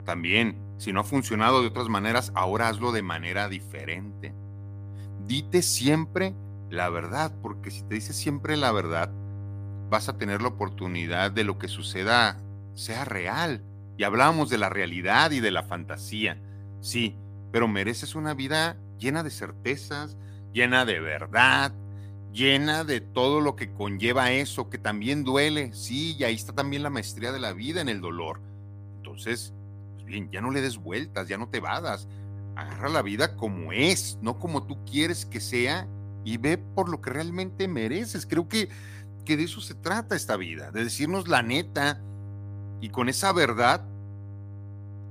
también. Si no ha funcionado de otras maneras, ahora hazlo de manera diferente. Dite siempre la verdad, porque si te dices siempre la verdad, vas a tener la oportunidad de lo que suceda sea real. Y hablamos de la realidad y de la fantasía. Sí, pero mereces una vida llena de certezas llena de verdad, llena de todo lo que conlleva eso que también duele. Sí, y ahí está también la maestría de la vida en el dolor. Entonces, pues bien, ya no le des vueltas, ya no te vadas. Agarra la vida como es, no como tú quieres que sea y ve por lo que realmente mereces. Creo que que de eso se trata esta vida, de decirnos la neta y con esa verdad